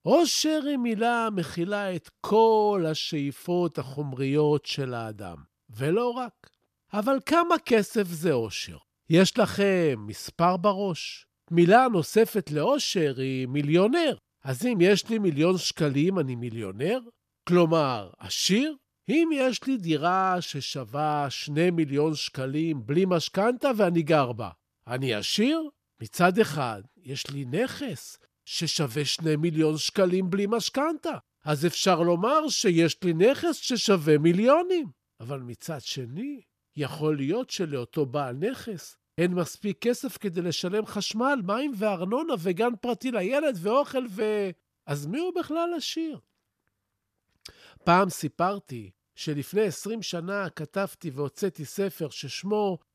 אושר היא מילה המכילה את כל השאיפות החומריות של האדם, ולא רק. אבל כמה כסף זה אושר? יש לכם מספר בראש? מילה נוספת לאושר היא מיליונר. אז אם יש לי מיליון שקלים, אני מיליונר? כלומר, עשיר? אם יש לי דירה ששווה שני מיליון שקלים בלי משכנתה ואני גר בה, אני עשיר? מצד אחד, יש לי נכס. ששווה שני מיליון שקלים בלי משכנתה, אז אפשר לומר שיש לי נכס ששווה מיליונים. אבל מצד שני, יכול להיות שלאותו בעל נכס אין מספיק כסף כדי לשלם חשמל, מים וארנונה וגן פרטי לילד ואוכל ו... אז מי הוא בכלל עשיר? פעם סיפרתי שלפני עשרים שנה כתבתי והוצאתי ספר ששמו